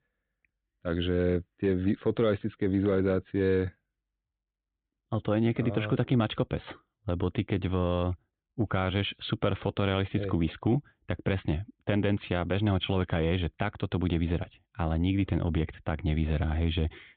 Takže tie fotorealistické vizualizácie... Ale to je niekedy a... trošku taký mačko-pes. Lebo ty keď v... Vo ukážeš super fotorealistickú hej. výsku, tak presne, tendencia bežného človeka je, že takto to bude vyzerať. Ale nikdy ten objekt tak nevyzerá. Hej, že